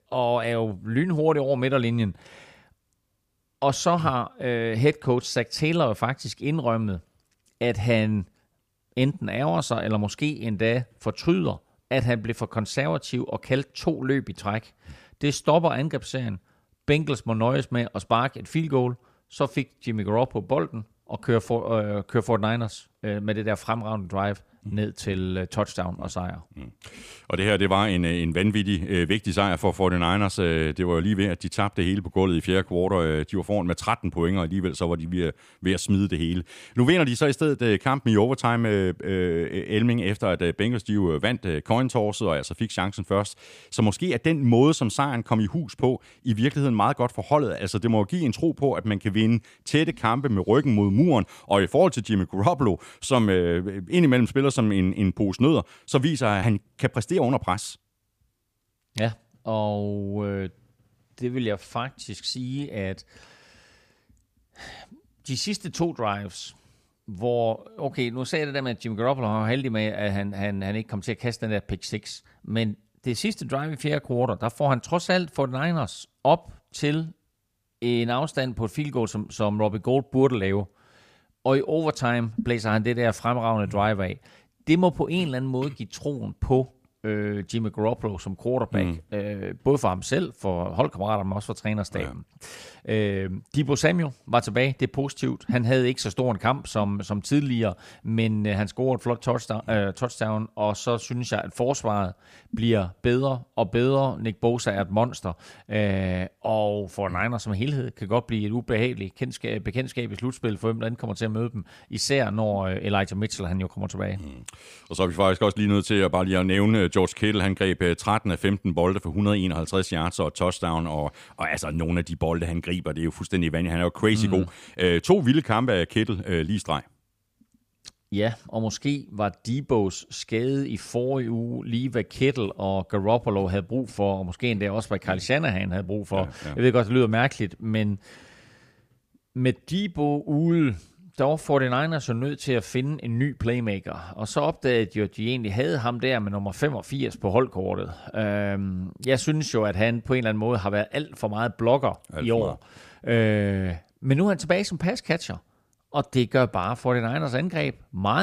og er jo lynhurtig over midterlinjen. Og så har hetko øh, head coach Zach Taylor jo faktisk indrømmet, at han enten ærger sig, eller måske endda fortryder, at han blev for konservativ og kaldt to løb i træk. Det stopper angrebsserien. Bengels må nøjes med at sparke et field goal, så fik Jimmy Garoppolo på bolden og kørte for, øh, kør for Niners med det der fremragende drive ned til touchdown og sejr. Mm. Og det her, det var en, en vanvittig, vigtig sejr for 49ers. Det var jo lige ved, at de tabte hele på gulvet i fjerde kvart, de var foran med 13 point, og alligevel så var de ved, ved at smide det hele. Nu vinder de så i stedet kampen i overtime med Elming, efter at Bengalsdiv vandt tosset og altså fik chancen først. Så måske er den måde, som sejren kom i hus på, i virkeligheden meget godt forholdet. Altså, det må give en tro på, at man kan vinde tætte kampe med ryggen mod muren, og i forhold til Jimmy Garoppolo, som øh, indimellem spiller som en, en pose nøder, så viser han, at han kan præstere under pres. Ja, og øh, det vil jeg faktisk sige, at de sidste to drives, hvor, okay, nu sagde jeg det der med, at Jimmy Garoppolo har heldig med, at han, han, han ikke kom til at kaste den der pick 6, men det sidste drive i fjerde kvartal, der får han trods alt fort ers op til en afstand på et field goal, som, som Robbie Gould burde lave, og i overtime blæser han det der fremragende drive af. Det må på en eller anden måde give troen på Jimmy Garoppolo som quarterback, mm. uh, både for ham selv, for holdkammeraterne, men også for trænerstaten. Ja. Uh, Debo Samuel var tilbage. Det er positivt. Han havde ikke så stor en kamp som, som tidligere, men uh, han scorede et flot touchdown, uh, touchdown, og så synes jeg, at forsvaret bliver bedre og bedre. Nick Bosa er et monster, uh, og for niner som helhed kan godt blive et ubehageligt kendsk- bekendtskab i slutspillet for hvem der kommer til at møde dem, især når uh, Elijah Mitchell han, jo, kommer tilbage. Mm. Og så har vi faktisk også lige nødt til at, bare lige at nævne, George Kittle, han greb 13 af 15 bolde for 151 yards og touchdown, og, og altså nogle af de bolde, han griber, det er jo fuldstændig vanvittigt. Han er jo crazy mm. god. Uh, to vilde kampe af Kittle uh, lige streg. Ja, og måske var Debo's skade i forrige uge lige, hvad Kittle og Garoppolo havde brug for, og måske endda også, hvad Karl Shanahan havde brug for. Ja, ja. Jeg ved godt, det lyder mærkeligt, men med Debo ude, får 49ers så nødt til at finde en ny playmaker, og så opdagede de, at de egentlig havde ham der med nummer 85 på holdkortet. Øhm, jeg synes jo, at han på en eller anden måde har været alt for meget blokker i år, øh, men nu er han tilbage som passcatcher, og det gør bare 49ers angreb